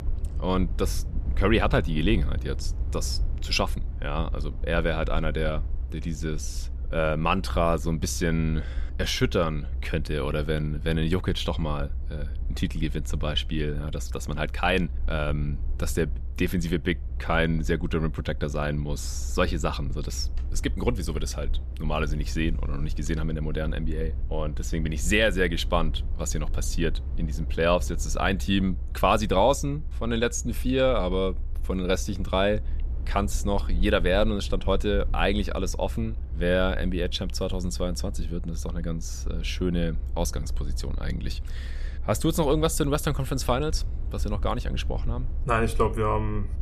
Und das Curry hat halt die Gelegenheit jetzt, das zu schaffen. Ja, also er wäre halt einer der der dieses äh, Mantra so ein bisschen erschüttern könnte. Oder wenn, wenn ein Jokic doch mal äh, einen Titel gewinnt, zum Beispiel, ja, dass, dass man halt kein, ähm, dass der defensive Big kein sehr guter Rim Protector sein muss. Solche Sachen. Also das, es gibt einen Grund, wieso wir das halt sie nicht sehen oder noch nicht gesehen haben in der modernen NBA. Und deswegen bin ich sehr, sehr gespannt, was hier noch passiert in diesen Playoffs. Jetzt ist ein Team quasi draußen von den letzten vier, aber von den restlichen drei. Kann es noch jeder werden? Und es stand heute eigentlich alles offen, wer NBA Champ 2022 wird. Und das ist doch eine ganz äh, schöne Ausgangsposition eigentlich. Hast du jetzt noch irgendwas zu den Western Conference Finals, was wir noch gar nicht angesprochen haben? Nein, ich glaube, wir haben,